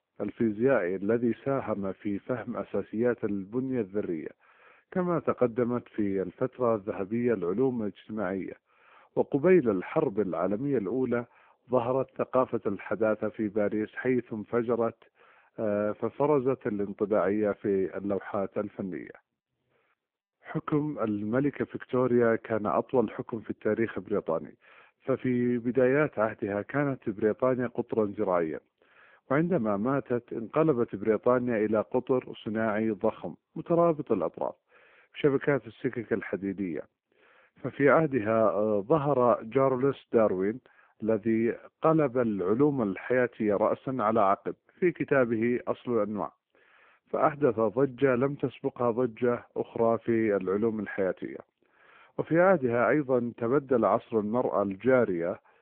الفيزيائي الذي ساهم في فهم أساسيات البنية الذرية كما تقدمت في الفترة الذهبية العلوم الاجتماعية وقبيل الحرب العالمية الأولى ظهرت ثقافة الحداثة في باريس حيث انفجرت ففرزت الانطباعية في اللوحات الفنية حكم الملكة فيكتوريا كان أطول حكم في التاريخ البريطاني ففي بدايات عهدها كانت بريطانيا قطرا زراعيا وعندما ماتت انقلبت بريطانيا إلى قطر صناعي ضخم مترابط الأطراف في شبكات السكك الحديدية. ففي عهدها ظهر جارلس داروين الذي قلب العلوم الحياتية رأسا على عقب في كتابه اصل الانواع. فأحدث ضجة لم تسبقها ضجة اخرى في العلوم الحياتية. وفي عهدها ايضا تبدل عصر المرأة الجارية